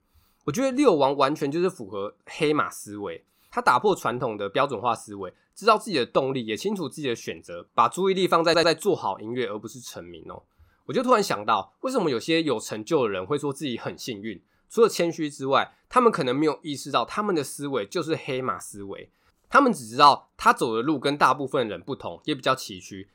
。我觉得六王完全就是符合黑马思维，他打破传统的标准化思维，知道自己的动力，也清楚自己的选择，把注意力放在做好音乐而不是成名哦、喔。我就突然想到，为什么有些有成就的人会说自己很幸运？除了谦虚之外，他们可能没有意识到他们的思维就是黑马思维。他们只知道他走的路跟大部分人不同，也比较崎岖